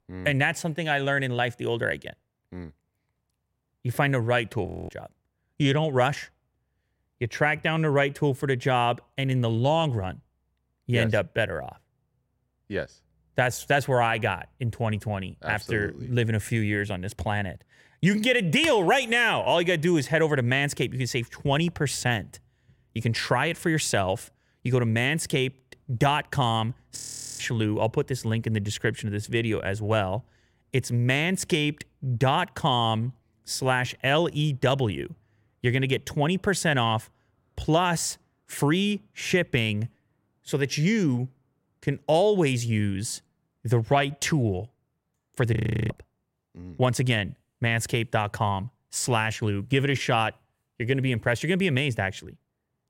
And that's something I learned in life the older I get. Mm. You find the right tool job. You don't rush. You track down the right tool for the job, and in the long run, you yes. end up better off. Yes. That's that's where I got in 2020 Absolutely. after living a few years on this planet. You can get a deal right now. All you gotta do is head over to Manscaped. You can save 20%. You can try it for yourself. You go to manscapedcom Lou. I'll put this link in the description of this video as well. It's Manscaped.com/lew. You're gonna get 20% off plus free shipping, so that you. Can always use the right tool for the job. Mm. Once again, manscapedcom lube. Give it a shot. You're going to be impressed. You're going to be amazed, actually,